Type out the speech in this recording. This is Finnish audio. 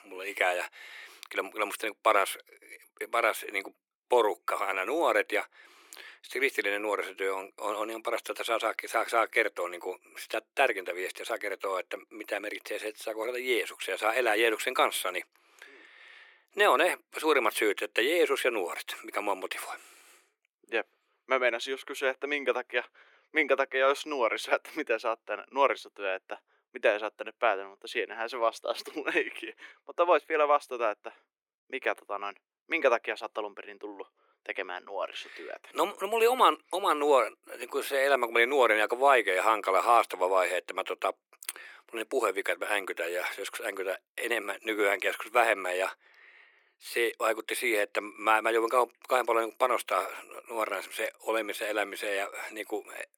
mulla ikää. Ja kyllä, kyllä musta niin kuin, paras, paras niin kuin, porukka on aina nuoret. Ja, sitten kristillinen nuorisotyö on, on, on, ihan parasta, että saa, saa, saa kertoa niinku sitä tärkeintä viestiä, saa kertoa, että mitä merkitsee se, että saa kohdata Jeesuksen ja saa elää Jeesuksen kanssa. Niin ne on ne suurimmat syyt, että Jeesus ja nuoret, mikä mua motivoi. Jep. Mä meinasin just kysyä, että minkä takia, minkä takia olisi että miten sä oot nuorisotyö, että miten sä oot tänne mutta siihenhän se vastaus tulee Mutta vois vielä vastata, että mikä, tota noin, minkä takia sä oot alun perin tullut tekemään nuorisotyötä? No, no, mulla oli oma, oman niin kuin se elämä, kun mä olin nuori, niin aika vaikea ja hankala ja haastava vaihe, että mä tota, mulla oli että mä änkytän ja joskus änkytän enemmän, nykyään joskus vähemmän ja se vaikutti siihen, että mä, mä joudun kauhean paljon niin panostaa nuorena se olemiseen, elämiseen ja niin kuin